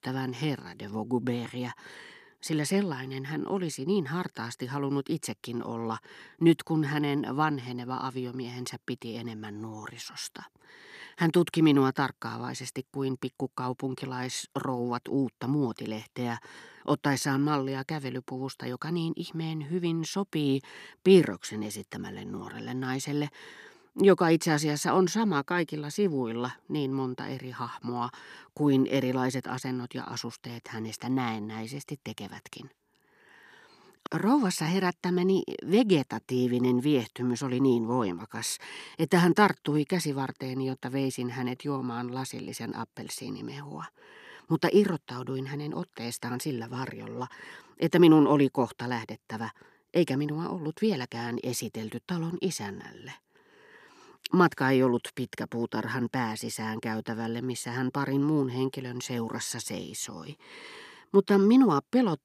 Herra de Voguberia. Sillä sellainen hän olisi niin hartaasti halunnut itsekin olla, nyt kun hänen vanheneva aviomiehensä piti enemmän nuorisosta. Hän tutki minua tarkkaavaisesti kuin pikkukaupunkilaisrouvat uutta muotilehteä, ottaessaan mallia kävelypuvusta, joka niin ihmeen hyvin sopii piirroksen esittämälle nuorelle naiselle. Joka itse asiassa on sama kaikilla sivuilla niin monta eri hahmoa kuin erilaiset asennot ja asusteet hänestä näennäisesti tekevätkin. Rouvassa herättämäni vegetatiivinen viehtymys oli niin voimakas, että hän tarttui käsivarteeni, jotta veisin hänet juomaan lasillisen appelsiinimehua. Mutta irrottauduin hänen otteestaan sillä varjolla, että minun oli kohta lähdettävä, eikä minua ollut vieläkään esitelty talon isännälle. Matka ei ollut pitkä puutarhan pääsisään käytävälle, missä hän parin muun henkilön seurassa seisoi. Mutta minua